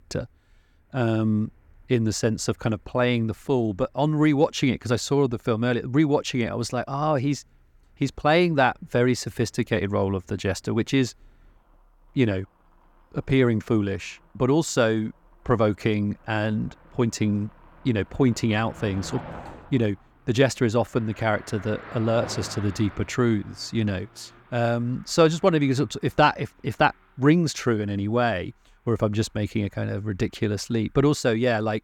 Um in the sense of kind of playing the fool, but on rewatching it because I saw the film earlier, rewatching it, I was like, "Oh, he's he's playing that very sophisticated role of the jester, which is, you know, appearing foolish, but also provoking and pointing, you know, pointing out things. So, you know, the jester is often the character that alerts us to the deeper truths. You know, um, so I just wonder if if that, if, if that rings true in any way." or if I'm just making a kind of ridiculous leap but also yeah